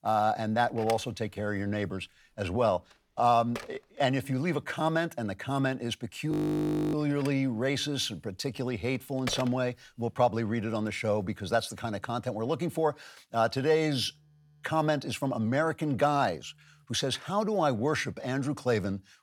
uh, and that will also take care of your neighbors as well. Um, and if you leave a comment and the comment is peculiarly racist and particularly hateful in some way, we'll probably read it on the show because that's the kind of content we're looking for. Uh, today's Comment is from American guys who says, "How do I worship Andrew Claven